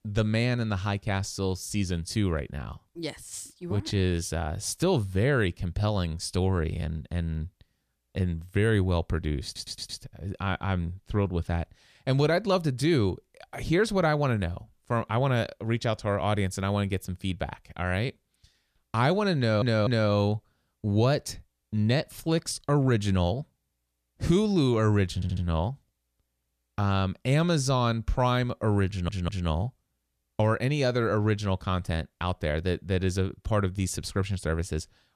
the man in the High Castle season two, right now. Yes, you are. Which is still very compelling story and and and very well produced. I'm thrilled with that. And what I'd love to do here's what I want to know. From I want to reach out to our audience and I want to get some feedback. All right, I want to know what Netflix original, Hulu original, um, Amazon Prime original. Or any other original content out there that that is a part of these subscription services,